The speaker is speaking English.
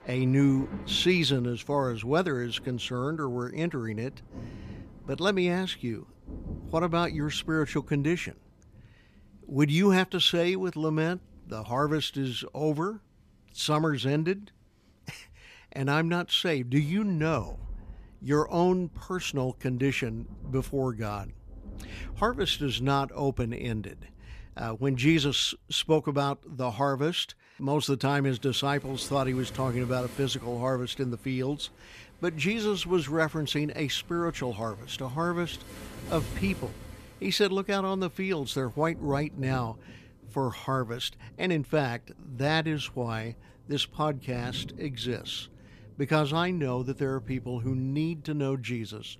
a new season as far as weather is concerned, or we're entering it. But let me ask you, what about your spiritual condition? Would you have to say with lament, the harvest is over, summer's ended, and I'm not saved? Do you know your own personal condition before God? Harvest is not open ended. Uh, when Jesus spoke about the harvest, most of the time his disciples thought he was talking about a physical harvest in the fields. But Jesus was referencing a spiritual harvest, a harvest of people. He said, Look out on the fields. They're white right now for harvest. And in fact, that is why this podcast exists, because I know that there are people who need to know Jesus,